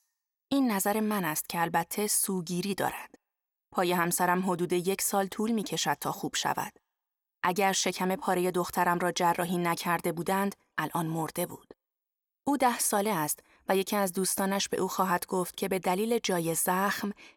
این نظر من است که البته سوگیری دارد. پای همسرم حدود یک سال طول می کشد تا خوب شود. اگر شکم پاره دخترم را جراحی نکرده بودند، الان مرده بود. او ده ساله است و یکی از دوستانش به او خواهد گفت که به دلیل جای زخم